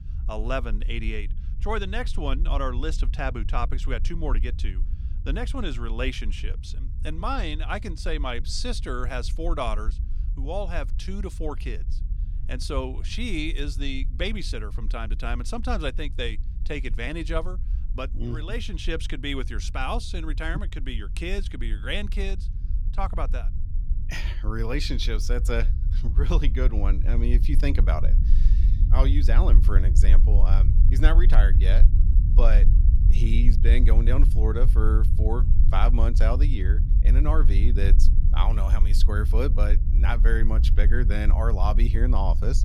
1188. Troy, the next one on our list of taboo topics, we got two more to get to. The next one is relationships. And, and mine, I can say my sister has four daughters who all have two to four kids. And so she is the babysitter from time to time. And sometimes I think they take advantage of her, but relationships could be with your spouse in retirement, could be your kids, could be your grandkids. Talk about that. Relationships. That's a really good one. I mean, if you think about it, I'll use Alan for an example. Um, he's not retired yet, but he's been going down to Florida for four, five months out of the year in an RV that's i don't know how many square foot but not very much bigger than our lobby here in the office